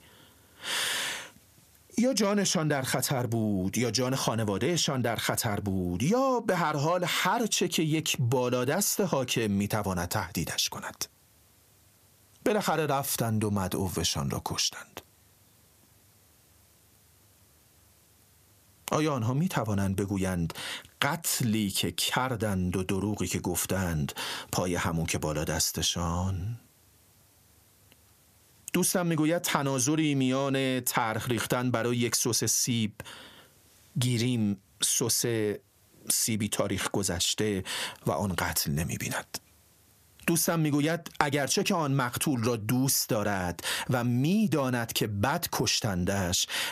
یا جانشان در خطر بود یا جان خانوادهشان در خطر بود یا به هر حال هر چه که یک بالادست حاکم می تهدیدش کند بالاخره رفتند و مدعوشان را کشتند آیا آنها می توانند بگویند قتلی که کردند و دروغی که گفتند پای همون که بالادستشان دوستم میگوید تناظری میان ترخ ریختن برای یک سس سیب گیریم سس سیبی تاریخ گذشته و آن قتل نمیبیند. دوستم میگوید اگرچه که آن مقتول را دوست دارد و میداند که بد